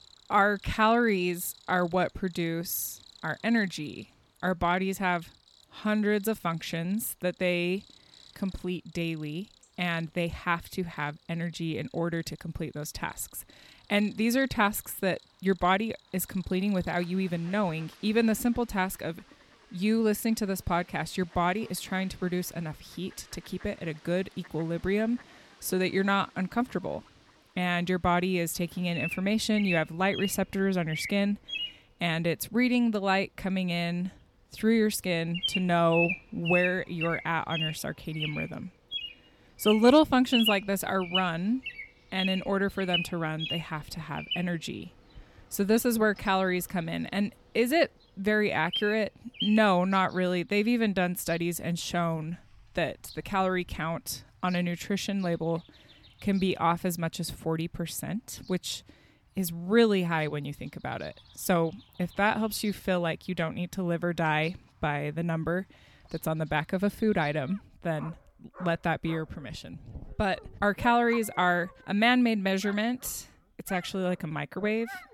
our calories are what produce our energy our bodies have hundreds of functions that they complete daily and they have to have energy in order to complete those tasks. And these are tasks that your body is completing without you even knowing. Even the simple task of you listening to this podcast, your body is trying to produce enough heat to keep it at a good equilibrium so that you're not uncomfortable. And your body is taking in information. You have light receptors on your skin and it's reading the light coming in through your skin to know where you're at on your circadian rhythm. So, little functions like this are run, and in order for them to run, they have to have energy. So, this is where calories come in. And is it very accurate? No, not really. They've even done studies and shown that the calorie count on a nutrition label can be off as much as 40%, which is really high when you think about it. So, if that helps you feel like you don't need to live or die by the number that's on the back of a food item, then let that be your permission. But our calories are a man-made measurement. It's actually like a microwave